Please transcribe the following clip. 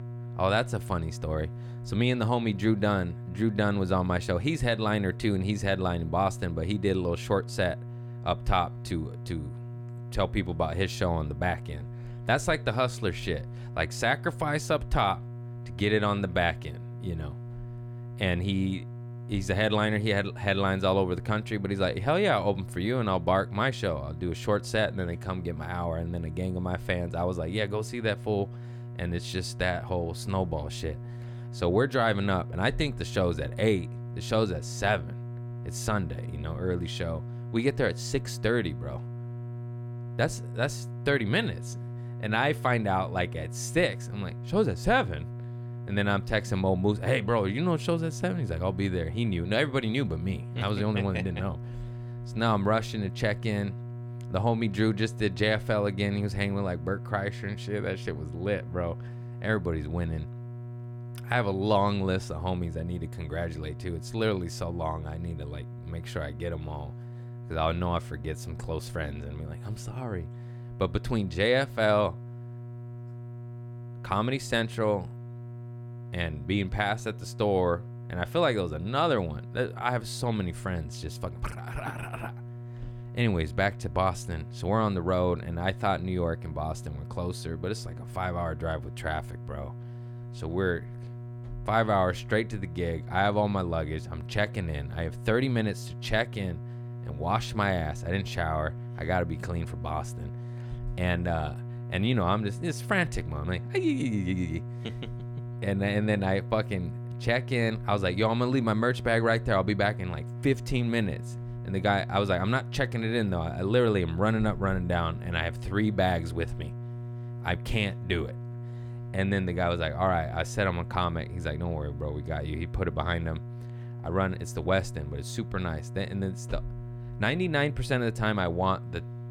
Oh, that's a funny story. So me and the homie Drew Dunn, Drew Dunn was on my show. He's headliner too, and he's headlining Boston. But he did a little short set up top to to tell people about his show on the back end that's like the hustler shit like sacrifice up top to get it on the back end you know and he he's a headliner he had headlines all over the country but he's like hell yeah I'll open for you and I'll bark my show I'll do a short set and then they come get my hour and then a gang of my fans I was like yeah go see that fool and it's just that whole snowball shit so we're driving up and I think the show's at 8 the show's at 7 it's sunday you know early show we get there at 630 bro that's that's 30 minutes and I find out, like, at six, I'm like, shows at seven. And then I'm texting Mo Moose, hey, bro, you know shows at seven? He's like, I'll be there. He knew. No, everybody knew but me. I was the only one that didn't know. So now I'm rushing to check in. The homie Drew just did JFL again. He was hanging with, like, Burt Kreischer and shit. That shit was lit, bro. Everybody's winning. I have a long list of homies I need to congratulate to. It's literally so long. I need to, like, make sure I get them all. Because I know I forget some close friends and be like, I'm sorry. But between JFL, Comedy Central, and being passed at the store, and I feel like it was another one. I have so many friends just fucking. Anyways, back to Boston. So we're on the road, and I thought New York and Boston were closer, but it's like a five hour drive with traffic, bro. So we're five hours straight to the gig. I have all my luggage. I'm checking in. I have 30 minutes to check in and wash my ass. I didn't shower. I got to be clean for Boston. And uh, and you know, I'm just it's frantic, mom. I'm like, and then and then I fucking check in. I was like, yo, I'm gonna leave my merch bag right there. I'll be back in like fifteen minutes. And the guy I was like, I'm not checking it in though. I, I literally am running up, running down, and I have three bags with me. I can't do it. And then the guy was like, All right, I said I'm a comic. He's like, Don't worry, bro, we got you. He put it behind him. I run, it's the West End, but it's super nice. and then still ninety nine percent of the time I want the